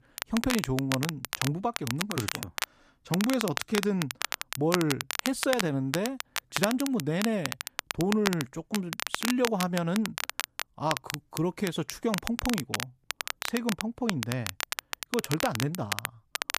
형편이 좋은 거는 정부밖에 없는 거죠. 그렇죠. 것이고 정부에서 어떻게든 뭘 했어야 되는데 지난 정부 내내 돈을 조금 쓰려고 하면은 아, 그, 그렇게 해서 추경 펑펑이고 세금 펑펑인데 이거 절대 안 된다.